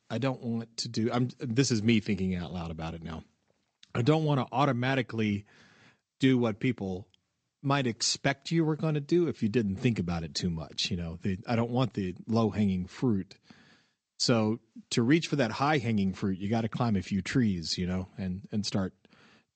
I don't want to do I'm this is me thinking out loud about it now. I don't want to automatically do what people might expect you were going to do if you didn't think about it too much, you know. They, I don't want the low-hanging fruit. So to reach for that high hanging fruit you got to climb a few trees you know and and start